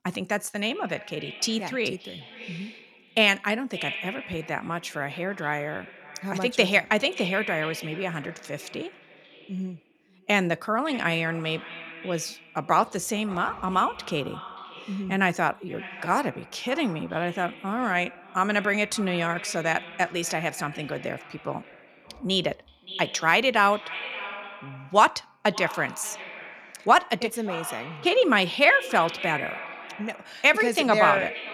I think that's the name of it, Katie. T yeah, three. Mm-hmm. And I don't think I've ever paid that much for a hair hairdryer. I much think the hair, I think the hair dryer was maybe 150. hmm and the curling iron may was about the same mu- amount katie mm-hmm. and i thought you're gotta be kidding me but i thought all right i'm gonna bring it to new york so that at least i have something good there if people need it i tried it out what a difference what a difference it's amazing katie my hair felt better no, everything about it